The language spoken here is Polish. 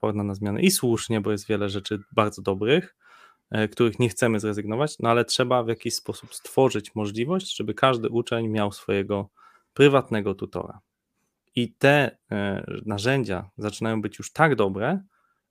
na zmiany. I słusznie, bo jest wiele rzeczy bardzo dobrych, których nie chcemy zrezygnować, no ale trzeba w jakiś sposób stworzyć możliwość, żeby każdy uczeń miał swojego prywatnego tutora. I te narzędzia zaczynają być już tak dobre.